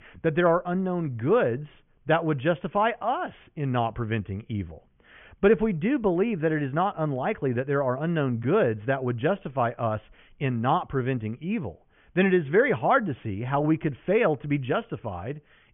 that there are unknown goods that would justify us in not preventing evil. But if we do believe that it is not unlikely that there are unknown goods that would justify us in not preventing evil, then it is very hard to see how we could fail to be justified